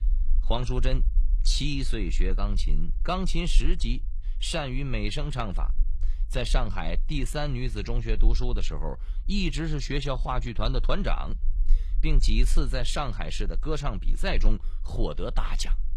黄淑珍七岁学钢琴，钢琴十级，善于美声唱法。在上海第三女子中学读书的时候，一直是学校话剧团的团长，并几次在上海市的歌唱比赛中获得大奖